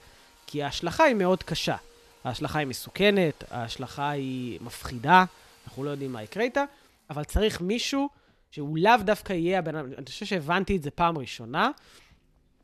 כי ההשלכה היא מאוד קשה. ההשלכה היא מסוכנת, ההשלכה היא מפחידה. אנחנו לא יודעים מה יקרה איתה, אבל צריך מישהו שהוא לאו דווקא יהיה הבן אדם. אני חושב שהבנתי את זה פעם ראשונה.